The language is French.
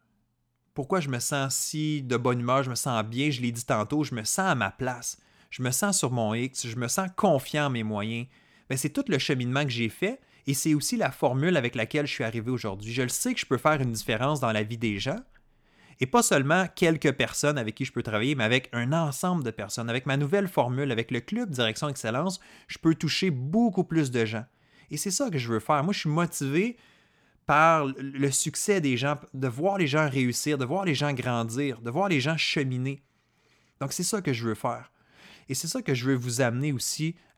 pourquoi je me sens si de bonne humeur, je me sens bien, je l'ai dit tantôt, je me sens à ma place, je me sens sur mon X, je me sens confiant en mes moyens, mais c'est tout le cheminement que j'ai fait. Et c'est aussi la formule avec laquelle je suis arrivé aujourd'hui. Je le sais que je peux faire une différence dans la vie des gens et pas seulement quelques personnes avec qui je peux travailler, mais avec un ensemble de personnes. Avec ma nouvelle formule, avec le club Direction Excellence, je peux toucher beaucoup plus de gens. Et c'est ça que je veux faire. Moi, je suis motivé par le succès des gens, de voir les gens réussir, de voir les gens grandir, de voir les gens cheminer. Donc, c'est ça que je veux faire. Et c'est ça que je veux vous amener aussi